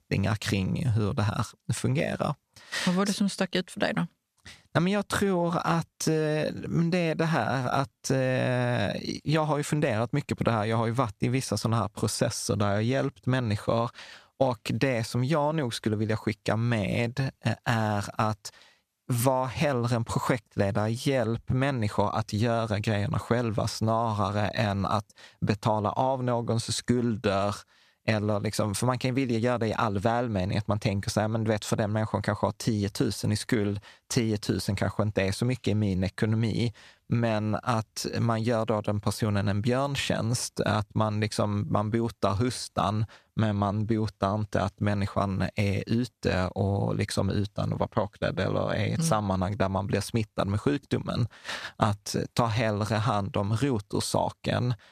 kring hur det här fungerar. Vad var det som stack ut för dig då? Jag tror att det är det här att jag har ju funderat mycket på det här. Jag har ju varit i vissa sådana här processer där jag hjälpt människor och det som jag nog skulle vilja skicka med är att vara hellre en projektledare. Hjälp människor att göra grejerna själva snarare än att betala av någons skulder eller liksom, För man kan vilja göra det i all välmening, att man tänker så här: men du vet, för den människan kanske har 10 000 i skuld, 10 000 kanske inte är så mycket i min ekonomi, men att man gör då den personen en björntjänst, att man liksom, man botar hustan, men man botar inte att människan är ute och liksom utan att vara påklädd eller är i ett mm. sammanhang där man blir smittad med sjukdomen. Att ta hellre hand om rotorsaken